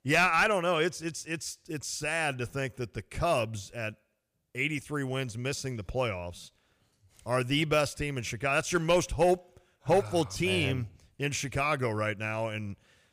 yeah, I don't know it's it's it's it's sad to think that the Cubs at eighty three wins missing the playoffs are the best team in chicago that's your most hope- hopeful oh, team man. in Chicago right now, and